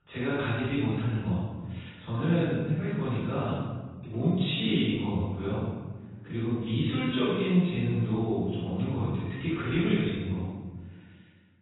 제가 가지지 못한 것. 저는 생각해보니까 몸치인 것 같고요. 그리고 미술적인 재능도 좀 없는 것 같아요. 특히 그림을 그리는 거.